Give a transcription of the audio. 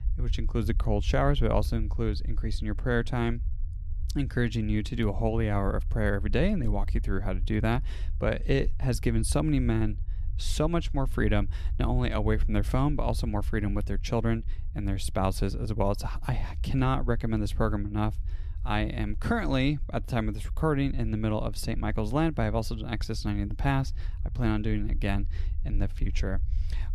which includes the cold showers, but it also includes increasing your prayer time, encouraging you to do a holy hour of prayer every day, and they walk you through how to do that. But it has given so many men. So much more freedom, not only away from their phone, but also more freedom with their children and their spouses as well. So I cannot recommend this program enough. I am currently, at the time of this recording, in the middle of St. Michael's Lent, but I've also done Exodus 90 in the past. I plan on doing it again in the future.